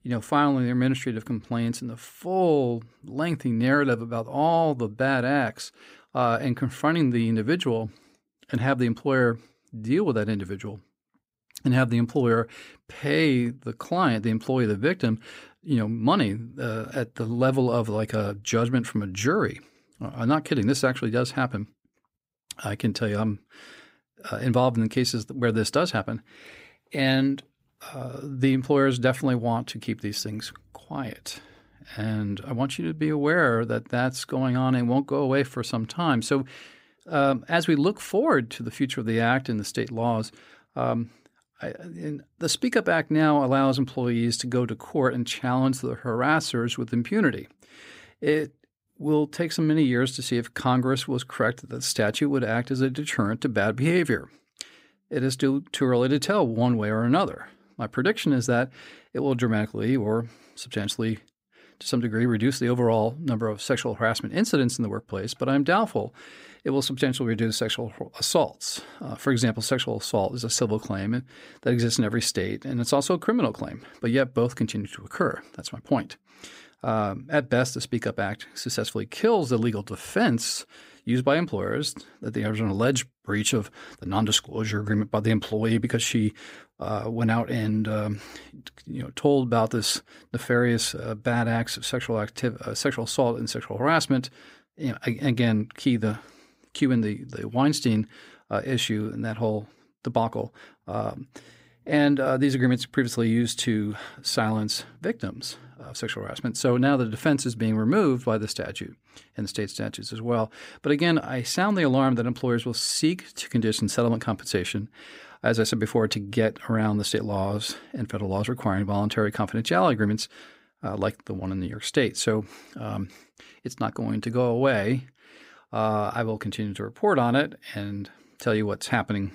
you know, filing their administrative complaints and the full lengthy narrative about all the bad acts, uh, and confronting the individual, and have the employer deal with that individual, and have the employer pay the client, the employee, the victim, you know, money uh, at the level of like a judgment from a jury. I'm not kidding. This actually does happen. I can tell you. I'm. Uh, involved in the cases where this does happen. And uh, the employers definitely want to keep these things quiet. And I want you to be aware that that's going on and won't go away for some time. So um, as we look forward to the future of the act and the state laws, um, I, the Speak Up Act now allows employees to go to court and challenge the harassers with impunity. It – Will take some many years to see if Congress was correct that the statute would act as a deterrent to bad behavior. It is too, too early to tell one way or another. My prediction is that it will dramatically or substantially, to some degree, reduce the overall number of sexual harassment incidents in the workplace, but I'm doubtful it will substantially reduce sexual assaults. Uh, for example, sexual assault is a civil claim that exists in every state, and it's also a criminal claim, but yet both continue to occur. That's my point. Uh, at best, the Speak Up Act successfully kills the legal defense used by employers that they was an alleged breach of the nondisclosure agreement by the employee because she uh, went out and um, you know told about this nefarious uh, bad acts of sexual acti- uh, sexual assault, and sexual harassment. You know, again, key the key in the the Weinstein uh, issue and that whole debacle. Um, and uh, these agreements previously used to silence victims of sexual harassment. So now the defense is being removed by the statute and the state statutes as well. But again, I sound the alarm that employers will seek to condition settlement compensation, as I said before, to get around the state laws and federal laws requiring voluntary confidentiality agreements uh, like the one in New York State. So um, it's not going to go away. Uh, I will continue to report on it and tell you what's happening